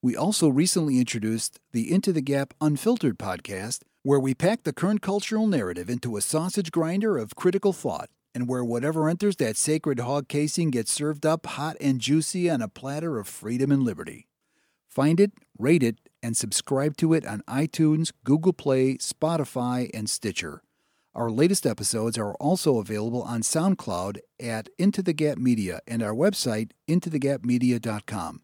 We also recently introduced the Into the Gap Unfiltered podcast, where we pack the current cultural narrative into a sausage grinder of critical thought and where whatever enters that sacred hog casing gets served up hot and juicy on a platter of freedom and liberty. Find it, rate it, and subscribe to it on iTunes, Google Play, Spotify, and Stitcher. Our latest episodes are also available on SoundCloud at Into the Gap Media and our website, IntoTheGapMedia.com.